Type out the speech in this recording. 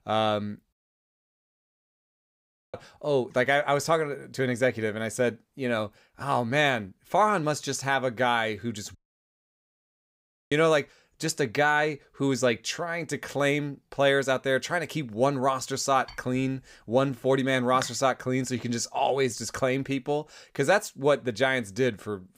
um, about, oh, like I, I was talking to an executive and I said, you know, oh man, Farhan must just have a guy who just you know, like just a guy who is like trying to claim players out there trying to keep one roster spot clean one 40 man roster spot clean so you can just always just claim people cuz that's what the giants did for